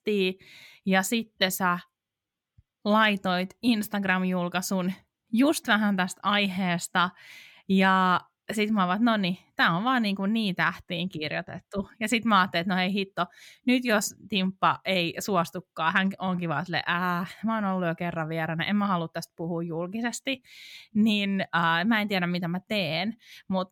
ja sitten sä... Laitoit Instagram-julkaisun just vähän tästä aiheesta. Ja sitten mä vaan, no niin, tämä on vaan niin, kuin niin tähtiin kirjoitettu. Ja sitten mä ajattelin, että no ei hitto. Nyt jos Timppa ei suostukaan, hän on kiva, että äh, mä oon ollut jo kerran vieränä, en mä halua tästä puhua julkisesti, niin äh, mä en tiedä mitä mä teen.